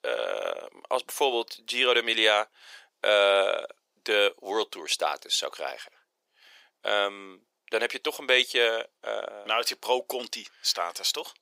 als bijvoorbeeld Giro d'Emilia uh, de World Tour status zou krijgen. Um, dan heb je toch een beetje. Uh... Nou, dat je pro-conti-status toch?